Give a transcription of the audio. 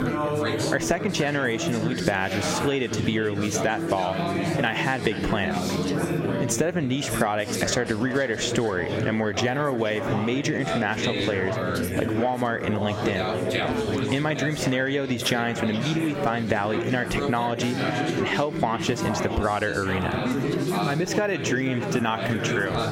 our second generation loot badge was slated to be released that fall and i had big plans Instead of a niche product, I started to rewrite our story in a more general way for major international players like Walmart and LinkedIn. In my dream scenario, these giants would immediately find value in our technology and help launch us into the broader arena. My misguided dreams did not come true.